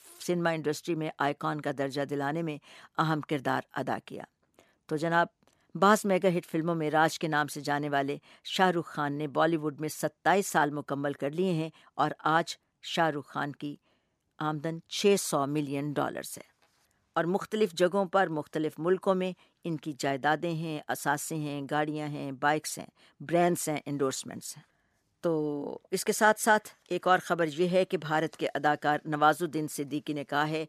cinema industry میں آئی کان کا درجہ دلانے میں اہم کردار ادا کیا تو جناب بعض میگا ہٹ فلموں میں راج کے نام سے جانے والے شاہ رخ خان نے بالی ووڈ میں ستائیس سال مکمل کر لیے ہیں اور آج شاہ رخ خان کی آمدن چھ سو ملین ڈالرز ہے اور مختلف جگہوں پر مختلف ملکوں میں ان کی جائیدادیں ہیں اساسیں ہیں گاڑیاں ہیں بائکس ہیں برینڈس ہیں انڈورسمنٹس ہیں تو اس کے ساتھ ساتھ ایک اور خبر یہ ہے کہ بھارت کے اداکار نواز الدین صدیقی نے کہا ہے